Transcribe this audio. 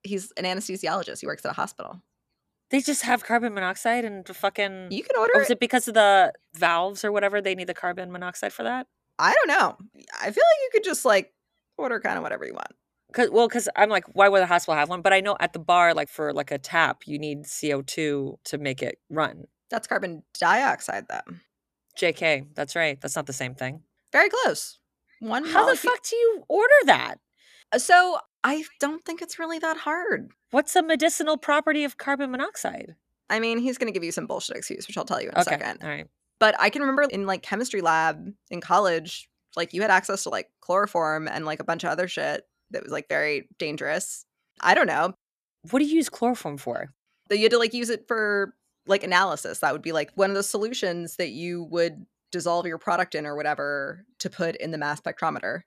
He's an anesthesiologist. He works at a hospital. They just have carbon monoxide and fucking. You can order oh, it. is it because of the valves or whatever they need the carbon monoxide for that? I don't know. I feel like you could just like. Order kind of whatever you want. Cause well, cause I'm like, why would the hospital have one? But I know at the bar, like for like a tap, you need CO2 to make it run. That's carbon dioxide, then. Jk, that's right. That's not the same thing. Very close. One. How molecule- the fuck do you order that? So I don't think it's really that hard. What's the medicinal property of carbon monoxide? I mean, he's gonna give you some bullshit excuse, which I'll tell you in okay. a second. All right. But I can remember in like chemistry lab in college. Like, you had access to like chloroform and like a bunch of other shit that was like very dangerous. I don't know. What do you use chloroform for? That so you had to like use it for like analysis. That would be like one of the solutions that you would dissolve your product in or whatever to put in the mass spectrometer.